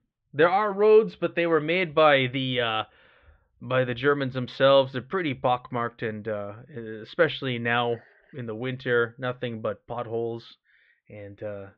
There are roads, but they were made by the uh, by the Germans themselves. They're pretty pockmarked and uh, especially now in the winter, nothing but potholes and